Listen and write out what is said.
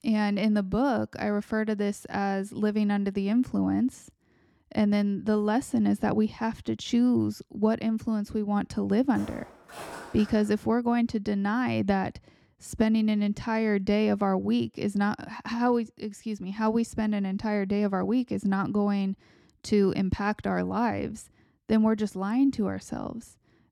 And in the book, I refer to this as living under the influence. And then the lesson is that we have to choose what influence we want to live under. Because if we're going to deny that spending an entire day of our week is not how we, excuse me, how we spend an entire day of our week is not going to impact our lives, then we're just lying to ourselves.